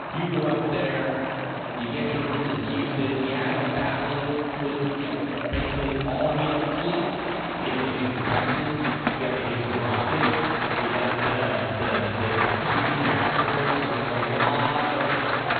you go out there, you get your roots in Houston. Yeah, you're battling with with you know basically all the other teams you got the Houston Texans you got the Houston Rockets you got the the the Houston Astros so there's a lot of